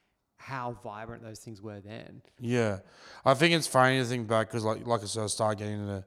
how vibrant those things were then yeah i think it's funny to think about because like like I, said, I started getting into